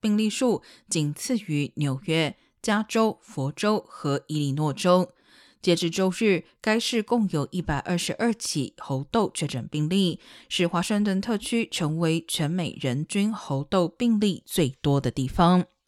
例数仅次于纽约、加州、佛州和伊利诺州。截至周日，该市共有一百二十二起猴痘确诊病例，使华盛顿特区成为全美人均猴痘病例最多的地方